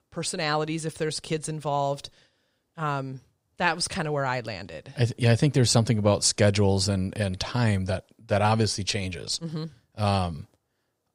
personalities. If there's kids involved, um, that was kind of where I landed. I th- yeah, I think there's something about schedules and and time that. That obviously changes. Mm-hmm. Um,